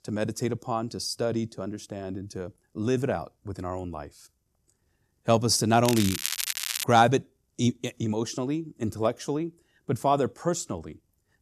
to meditate upon, to study, to understand, and to live it out within our own life. help us to not only grab it emotionally, intellectually, but father personally